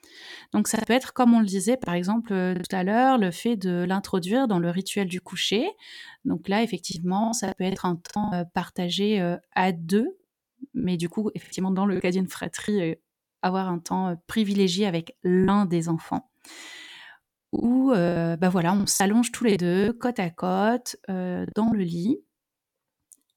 Donc, ça peut être, comme on le disait, par exemple, euh, tout à l'heure, le fait de l'introduire dans le rituel du coucher. Donc là, effectivement, ça peut être un temps euh, partagé euh, à deux. Mais du coup, effectivement, dans le cas d'une fratrie, euh, avoir un temps privilégié avec l'un des enfants. Ou, euh, bah voilà, on s'allonge tous les deux côte à côte euh, dans le lit.